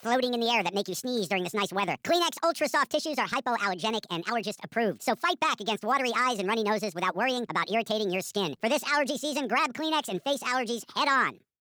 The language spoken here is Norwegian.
floating in the air that make you sneeze during this nice weather. Kleenex Ultra Soft Tissues are hypoallergenic and allergist approved. So fight back against watery eyes and runny noses without worrying about irritating your skin. For this allergy season, grab Kleenex and face allergies head on.